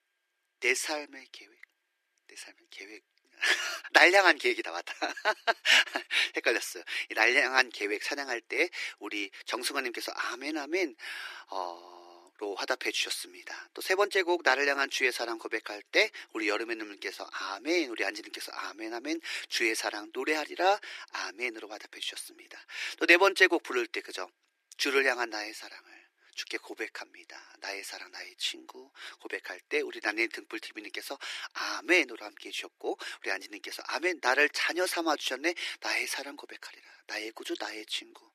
내 삶의 계획 내 삶의 계획 날 향한 계획이 다왔다 헷갈렸어요. 이날 향한 계획 찬양할 때, 우리 정승원님께서 아멘, 아멘, 어,로 화답해 주셨습니다. 또세 번째 곡, 나를 향한 주의 사랑 고백할 때, 우리 여름의 놈님께서 아멘, 우리 안지님께서 아멘, 아멘, 주의 사랑 노래하리라, 아멘,으로 화답해 주셨습니다. 또네 번째 곡 부를 때, 그죠? 주를 향한 나의 사랑을. 주께 고백합니다. 나의 사랑 나의 친구 고백할 때 우리 난나 등불 TV님께서 아멘으로 함께 해 주셨고 우리 안진님께서 아멘 나를 자녀 삼아 주셨네. 나의 사랑 고백하리라. 나의 구주 나의 친구.